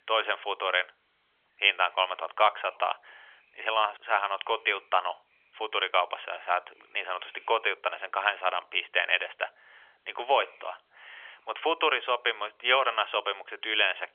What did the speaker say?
toisen futurin hintaan 3200, niin silloin olet kotiuttanut futurikaupassa ja sä oot niin sanotusti kotiuttanut sen 200 pisteen edestä niin kuin voittoa. Mutta futurisopimukset, sopimukset